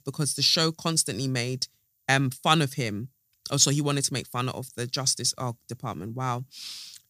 because the show constantly made, um, fun of him. oh, so he wanted to make fun of the justice department. wow.